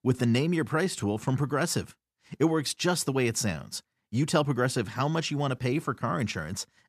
with the Name Your Price tool from Progressive. It works just the way it sounds. You tell Progressive how much you want to pay for car insurance,